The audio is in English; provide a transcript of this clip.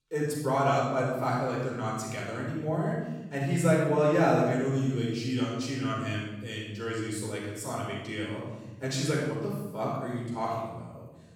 it's brought up by the fact that like they're not together anymore and he's like well yeah like i know that you like cheat on, cheated on him in jersey so like it's not a big deal and she's like what the fuck are you talking about